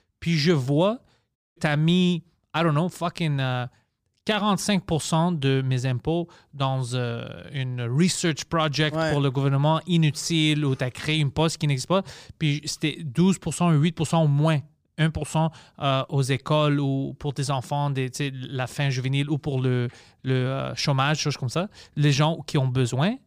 puis je vois tu as mis, I don't know, fucking uh, 45% de mes impôts dans uh, un research project ouais. pour le gouvernement inutile où tu as créé une poste qui n'existe pas, puis c'était 12% ou 8% au moins, 1% uh, aux écoles ou pour tes enfants, des, la fin juvénile ou pour le, le uh, chômage, choses comme ça. Les gens qui ont besoin,